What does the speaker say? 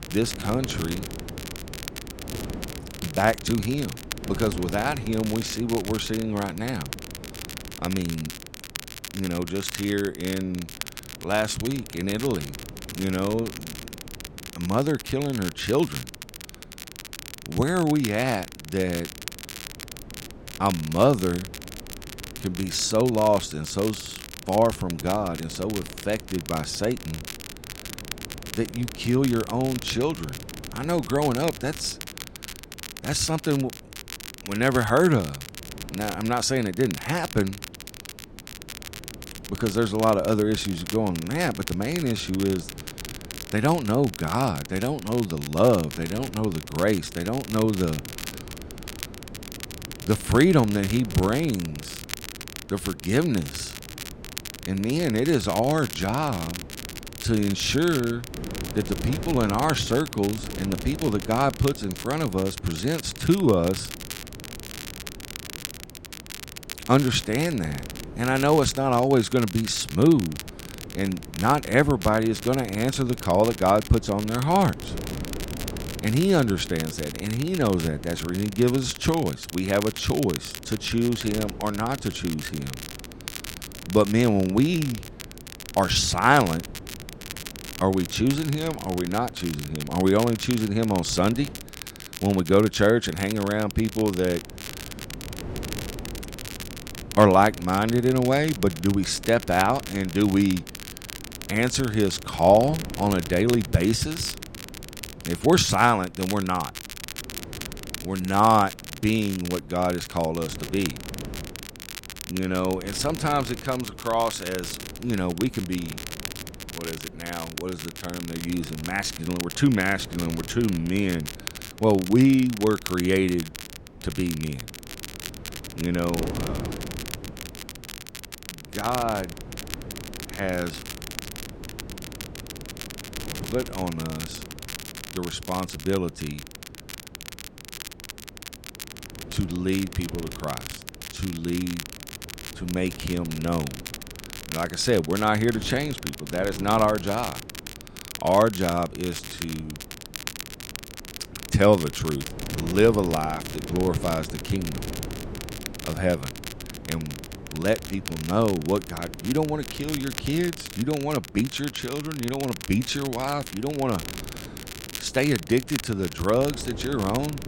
this country back to Him because without him we see what we're seeing right now. I mean, you know, just here in last week in Italy, you know, a mother killing her children. Where are we at that a mother can be so lost and so far from God and so affected by Satan that you kill your own children? I know growing up, that's that's something w- we never heard of now, I'm not saying it didn't happen because there's a lot of other issues going on that, but the main issue is they don't know God, they don't know the love, they don't know the grace, they don't know the the freedom that he brings the forgiveness and then, it is our job to ensure that the people in our circles and the people that God puts in front of us presents to us understand that and i know it's not always going to be smooth and not everybody is going to answer the call that god puts on their hearts and he understands that and he knows that that's reason he gives us choice we have a choice to choose him or not to choose him but man when we are silent are we choosing him or are we not choosing him are we only choosing him on sunday when we go to church and hang around people that are like minded in a way, but do we step out and do we answer his call on a daily basis? If we're silent, then we're not. We're not being what God has called us to be. You know, and sometimes it comes across as, you know, we can be, what is it now? What is the term they're using? Masculine. We're too masculine. We're too men. Well, we were created to be men. You know, um, God has put on us the responsibility to lead people to Christ, to lead, to make Him known. Like I said, we're not here to change people. That is not our job. Our job is to tell the truth, live a life that glorifies the kingdom of heaven. And let people know what God, you don't want to kill your kids. You don't want to beat your children. You don't want to beat your wife. You don't want to stay addicted to the drugs that you're on.